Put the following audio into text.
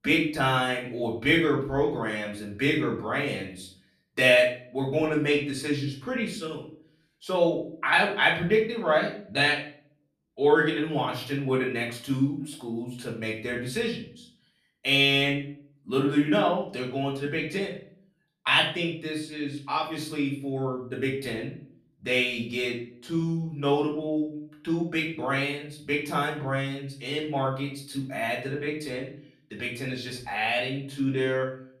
big time or bigger programs and bigger brands that were going to make decisions pretty soon. So I, I predicted right that Oregon and Washington were the next two schools to make their decisions, and little do you know, they're going to the Big Ten i think this is obviously for the big ten they get two notable two big brands big time brands in markets to add to the big ten the big ten is just adding to their